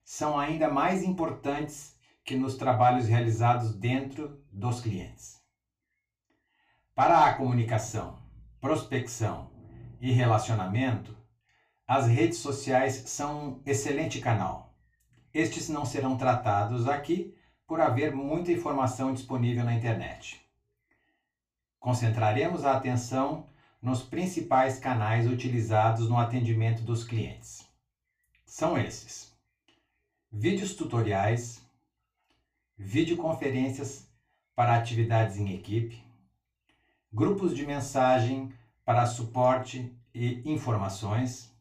são ainda mais importantes que nos trabalhos realizados dentro dos clientes. Para a comunicação, prospecção e relacionamento. As redes sociais são um excelente canal. Estes não serão tratados aqui, por haver muita informação disponível na internet. Concentraremos a atenção nos principais canais utilizados no atendimento dos clientes. São estes: vídeos tutoriais, videoconferências para atividades em equipe, grupos de mensagem para suporte e informações.